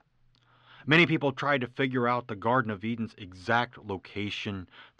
2.10. Many people tried to figure out the Garden of Eden's exact location